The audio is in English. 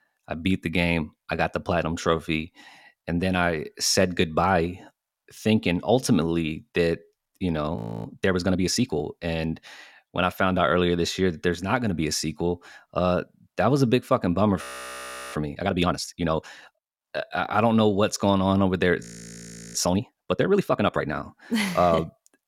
I beat the game. I got the Platinum Trophy. And then I said goodbye, thinking ultimately that, you know, there was going to be a sequel. And when I found out earlier this year that there's not going to be a sequel, uh, that was a big fucking bummer for me. I got to be honest, you know. I don't know what's going on over there at Sony, but they're really fucking up right now.